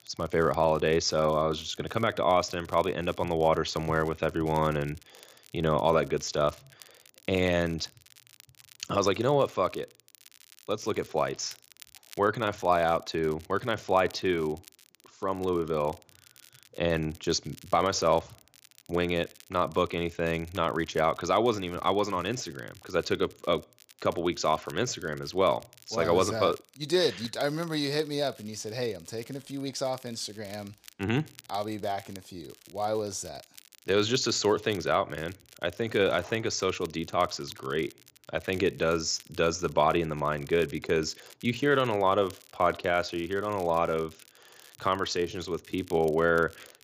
It's my favorite holiday, so I was just going to come back to Austin, probably end up on the water somewhere with everyone, and you know all that good stuff and i was like you know what fuck it let's look at flights where can i fly out to where can i fly to from louisville and just by myself wing it not book anything not reach out because i wasn't even i wasn't on instagram because i took a, a couple weeks off from instagram as well it's why like was i wasn't po- you did you, i remember you hit me up and you said hey i'm taking a few weeks off instagram mm-hmm. i'll be back in a few why was that it was just to sort things out man I think a I think a social detox is great. I think it does does the body and the mind good because you hear it on a lot of podcasts or you hear it on a lot of conversations with people where